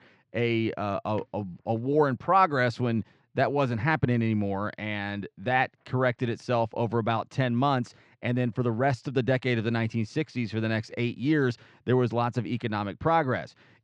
a uh, a, a war in progress when that wasn't happening anymore. And that corrected itself over about 10 months. And then for the rest of the decade of the 1960s, for the next eight years, there was lots of economic progress.